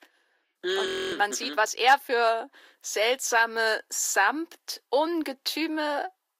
Mmh, und man mm-hmm. sieht, was er für seltsame Samt-Ungetüme